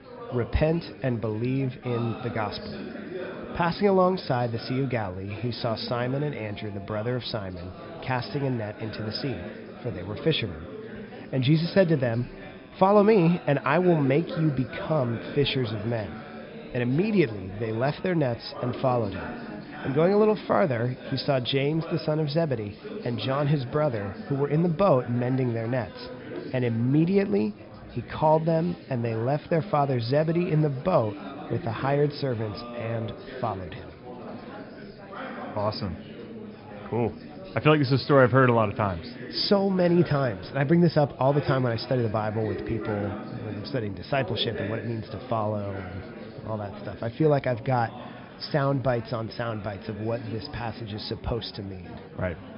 Repent and believe in the gospel. Passing alongside the Sea of Galilee, he saw Simon and Andrew, the brother of Simon, casting a net into the sea, for they were fishermen. And Jesus said to them, Follow me, and I will make you become fishers of men. And immediately they left their nets and followed him. And going a little farther, he saw James, the son of Zebedee, and John, his brother, who were in the boat mending their nets. And immediately he called them and they left their father Zebedee in the boat with the hired servants and followed him. Awesome. Cool. I feel like this is a story I've heard a lot of times. So many times. And I bring this up all the time when I study the Bible with people when I'm studying discipleship and what it means to follow and all that stuff. I feel like I've got sound bites on sound bites of what this passage is supposed to mean. Right